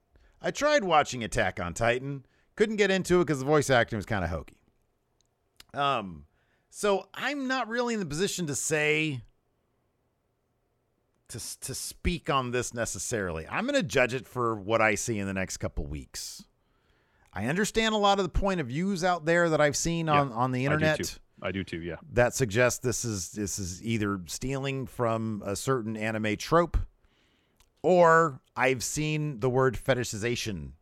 I tried watching Attack on Titan, couldn't get into it because the voice acting was kind of hokey. Um, so I'm not really in the position to say. To, to speak on this necessarily, I'm going to judge it for what I see in the next couple weeks. I understand a lot of the point of views out there that I've seen yeah, on, on the internet. I do, too. I do too. Yeah, that suggests this is this is either stealing from a certain anime trope, or I've seen the word fetishization